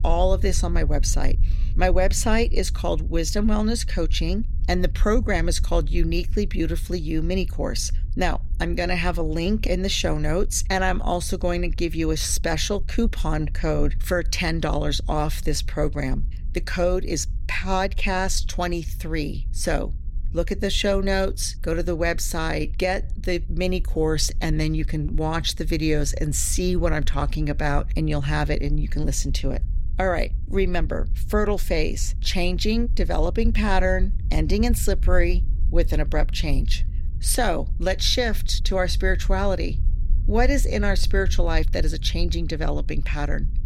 all of this on my website. My website is called Wisdom Wellness Coaching, and the program is called Uniquely Beautifully You Mini Course. Now, I'm going to have a link in the show notes, and I'm also going to give you a special coupon code for $10 off this program. The code is podcast23. So, Look at the show notes, go to the website, get the mini course, and then you can watch the videos and see what I'm talking about, and you'll have it and you can listen to it. All right, remember, fertile phase, changing, developing pattern, ending in slippery with an abrupt change. So let's shift to our spirituality. What is in our spiritual life that is a changing, developing pattern?